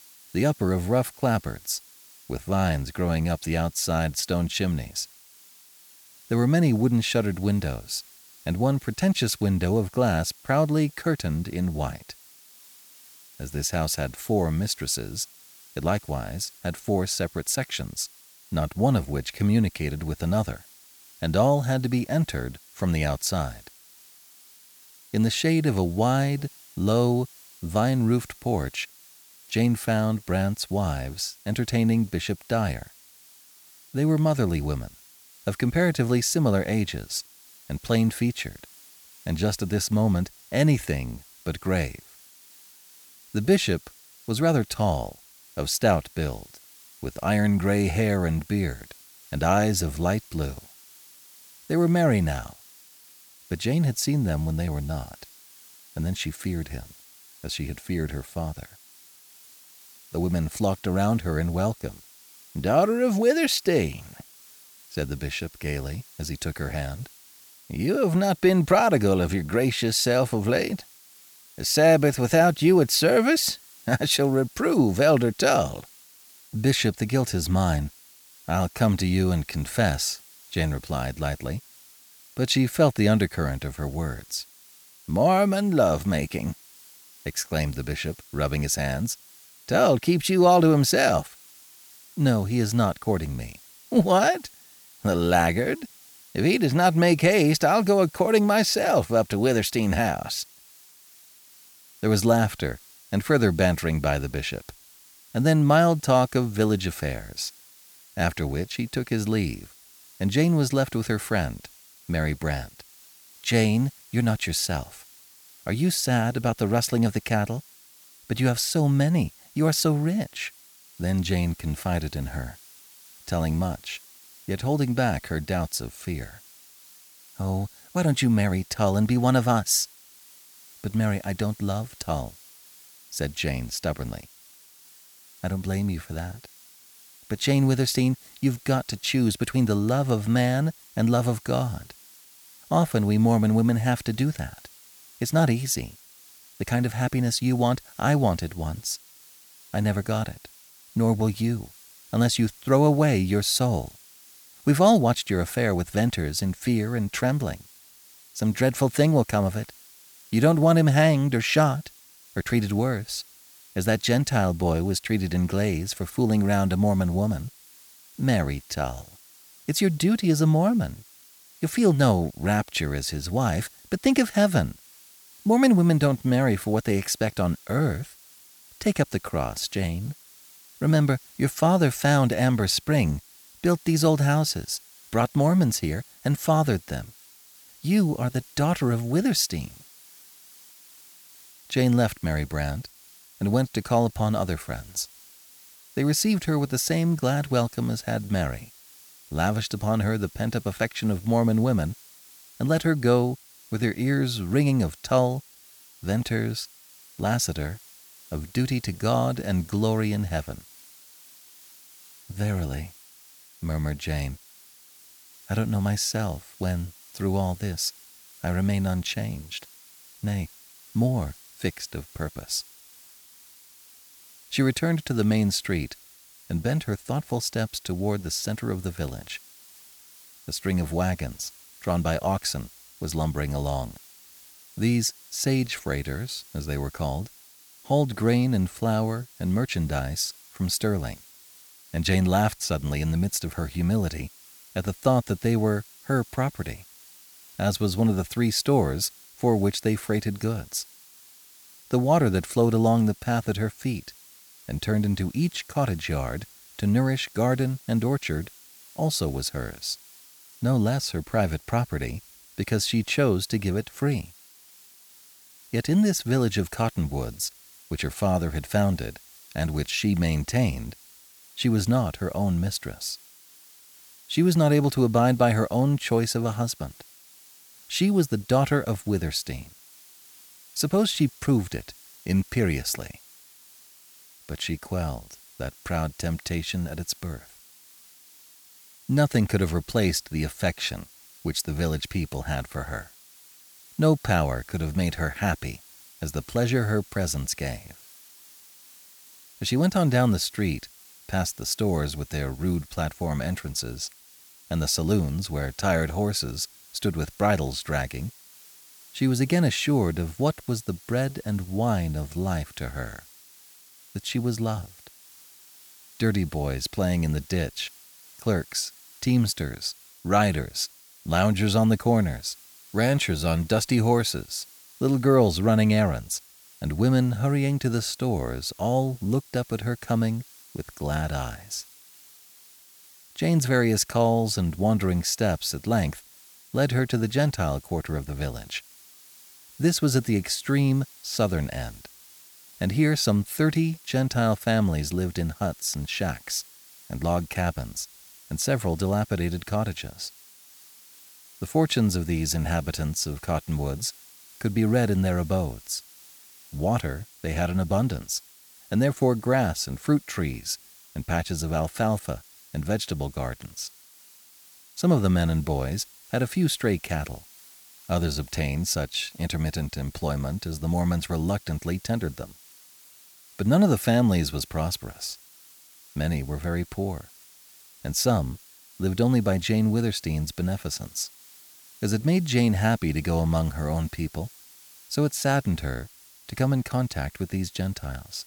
the upper of rough clapboards, with vines growing up the outside stone chimneys. There were many wooden shuttered windows, and one pretentious window of glass proudly curtained in white. As this house had four mistresses, it likewise had four separate sections not one of which communicated with another and all had to be entered from the outside in the shade of a wide low vine-roofed porch jane found brant's wives entertaining bishop dyer they were motherly women of comparatively similar ages and plain featured and just at this moment anything but grave the bishop was rather tall of stout build with iron grey hair and beard, and eyes of light blue, they were merry now, but Jane had seen them when they were not, and then she feared him, as she had feared her father. The women flocked around her in welcome. "Daughter of Witherstein," said the bishop gaily as he took her hand. "You have not been prodigal of your gracious self of late. A Sabbath without you at service, I shall reprove, Elder Tull." Bishop, the guilt is mine. I'll come to you and confess, Jane replied lightly, but she felt the undercurrent of her words. Mormon love making! exclaimed the bishop, rubbing his hands. Tull keeps you all to himself. No, he is not courting me. What? The laggard! If he does not make haste, I'll go a courting myself up to Withersteen House. There was laughter and further bantering by the bishop and then mild talk of village affairs, after which he took his leave, and Jane was left with her friend, Mary Brant. Jane, you're not yourself. Are you sad about the rustling of the cattle? But you have so many, you are so rich. Then Jane confided in her, telling much, yet holding back her doubts of fear. Oh, why don't you marry Tull and be one of us? But, Mary, I don't love Tull, said Jane stubbornly i don't blame you for that but jane withersteen you've got to choose between the love of man and love of god often we mormon women have to do that it's not easy. the kind of happiness you want i wanted once i never got it nor will you unless you throw away your soul we've all watched your affair with venters in fear and trembling some dreadful thing will come of it you don't want him hanged or shot or treated worse. As that Gentile boy was treated in Glaze for fooling round a Mormon woman. Mary Tull. It's your duty as a Mormon. you feel no rapture as his wife, but think of heaven. Mormon women don't marry for what they expect on earth. Take up the cross, Jane. Remember, your father found Amber Spring, built these old houses, brought Mormons here, and fathered them. You are the daughter of Witherstein. Jane left Mary Brandt. And went to call upon other friends. They received her with the same glad welcome as had Mary, lavished upon her the pent up affection of Mormon women, and let her go with her ears ringing of Tull, Venters, Lassiter, of duty to God and glory in heaven. Verily, murmured Jane, I don't know myself when, through all this, I remain unchanged, nay, more fixed of purpose. She returned to the main street and bent her thoughtful steps toward the center of the village. A string of wagons, drawn by oxen, was lumbering along. These sage freighters, as they were called, hauled grain and flour and merchandise from Sterling, and Jane laughed suddenly in the midst of her humility at the thought that they were her property, as was one of the three stores for which they freighted goods. The water that flowed along the path at her feet. And turned into each cottage yard to nourish garden and orchard, also was hers, no less her private property, because she chose to give it free. Yet in this village of cottonwoods, which her father had founded, and which she maintained, she was not her own mistress. She was not able to abide by her own choice of a husband. She was the daughter of Witherstein. Suppose she proved it imperiously. But she quelled that proud temptation at its birth. Nothing could have replaced the affection which the village people had for her. No power could have made her happy as the pleasure her presence gave. As she went on down the street, past the stores with their rude platform entrances, and the saloons where tired horses stood with bridles dragging, she was again assured of what was the bread and wine of life to her that she was loved dirty boys playing in the ditch clerks teamsters riders loungers on the corners ranchers on dusty horses little girls running errands and women hurrying to the stores all looked up at her coming with glad eyes jane's various calls and wandering steps at length led her to the gentile quarter of the village this was at the extreme southern end and here some thirty Gentile families lived in huts and shacks, and log cabins, and several dilapidated cottages. The fortunes of these inhabitants of cottonwoods could be read in their abodes. Water they had in an abundance, and therefore grass and fruit trees, and patches of alfalfa and vegetable gardens. Some of the men and boys had a few stray cattle; others obtained such intermittent employment as the Mormons reluctantly tendered them. But none of the families was prosperous. Many were very poor, and some lived only by Jane Witherstein's beneficence. As it made Jane happy to go among her own people, so it saddened her to come in contact with these Gentiles.